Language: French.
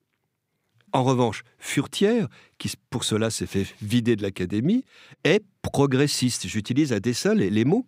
En revanche, Furtière, qui pour cela s'est fait vider de l'académie, est progressiste. J'utilise à dessein les mots